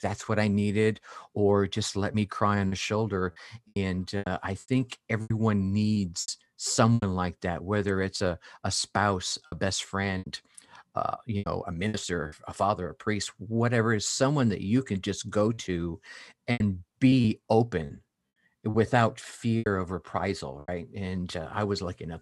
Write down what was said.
that's what I needed, or just let me cry on his shoulder. And uh, I think everyone needs someone like that whether it's a, a spouse a best friend uh, you know a minister a father a priest whatever is someone that you can just go to and be open without fear of reprisal right and uh, i was lucky